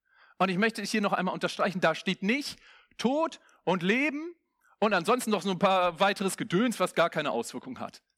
Und ich möchte dich hier noch einmal unterstreichen, da steht nicht Tod und Leben und ansonsten noch so ein paar weiteres Gedöns, was gar keine Auswirkung hat.